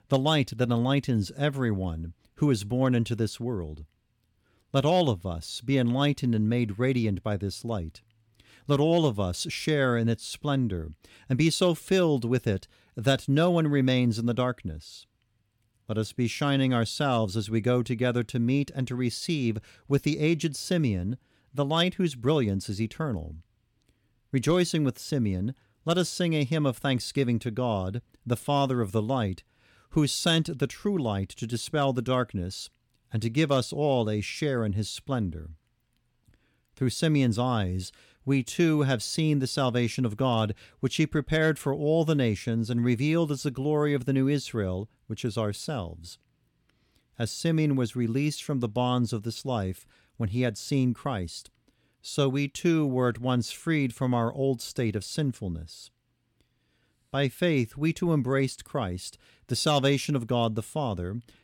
the light that enlightens everyone who is born into this world. Let all of us be enlightened and made radiant by this light. Let all of us share in its splendor, and be so filled with it that no one remains in the darkness. Let us be shining ourselves as we go together to meet and to receive with the aged Simeon the light whose brilliance is eternal. Rejoicing with Simeon, let us sing a hymn of thanksgiving to God, the Father of the light, who sent the true light to dispel the darkness, and to give us all a share in his splendour. Through Simeon's eyes, we too have seen the salvation of God, which he prepared for all the nations and revealed as the glory of the new Israel, which is ourselves. As Simeon was released from the bonds of this life when he had seen Christ, so we too were at once freed from our old state of sinfulness. By faith, we too embraced Christ, the salvation of God the Father,